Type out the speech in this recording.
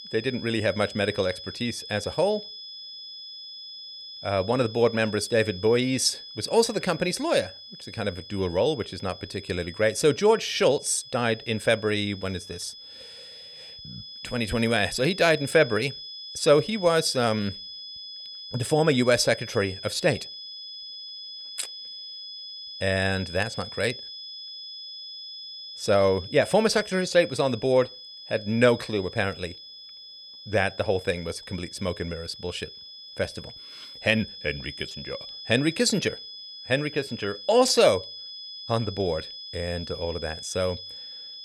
they didn't really have much medical expertise as a whole. Uh, one of the board members, David Boies, was also the company's lawyer, which is a kind of a dual role, which is not particularly great. So George Schultz died in February. When is this? Twenty twenty-one. So he died in February. So he was um, the former U.S. Secretary of State, and that's not great. So, yeah, former Secretary of State was on the board, had no clue apparently that the whole thing was a complete smoke and mirrors bullshit festival. Hen- Henry Kissinger. Henry Kissinger. Henry Kissinger also on the board and all of that. So, uh,